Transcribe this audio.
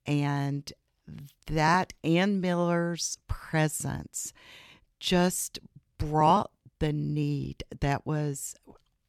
And that Ann Miller's presence just brought the need that was